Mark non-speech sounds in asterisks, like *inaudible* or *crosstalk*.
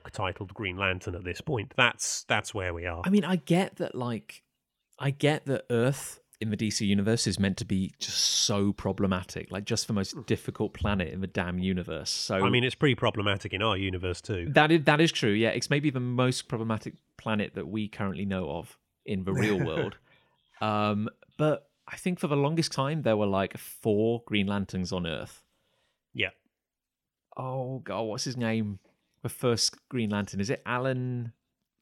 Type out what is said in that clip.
titled green lantern at this point that's that's where we are i mean i get that like i get that earth in the DC universe is meant to be just so problematic like just the most difficult planet in the damn universe. So I mean it's pretty problematic in our universe too. That is that is true. Yeah, it's maybe the most problematic planet that we currently know of in the real world. *laughs* um but I think for the longest time there were like four green lanterns on earth. Yeah. Oh god, what's his name? The first green lantern is it Alan